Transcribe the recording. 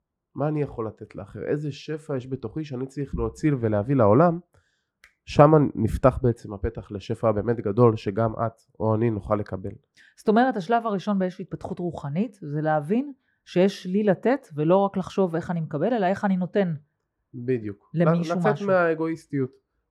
מה אני יכול לתת לאחר? איזה שפע יש בתוכי שאני צריך להוציא ולהביא לעולם? שם נפתח בעצם הפתח לשפע הבאמת גדול, שגם את או אני נוכל לקבל. זאת אומרת, השלב הראשון ביש התפתחות רוחנית, זה להבין שיש לי לתת, ולא רק לחשוב איך אני מקבל, אלא איך אני נותן. בדיוק לצאת משהו. מהאגואיסטיות